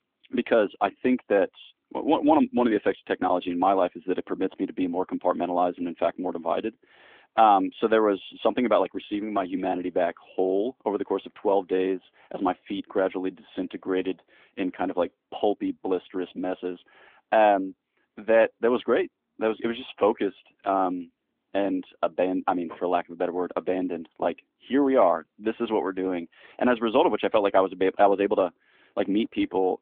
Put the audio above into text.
because I think that one of the effects of technology in my life is that it permits me to be more compartmentalized and in fact more divided. Um, so there was something about like receiving my humanity back whole over the course of twelve days as my feet gradually disintegrated in kind of like pulpy blisterous messes, um, that that was great. That was it was just focused, um. And a aban- I mean, for lack of a better word, abandoned, like, here we are, this is what we're doing. And as a result of which I felt like I was, ab- I was able to, like meet people,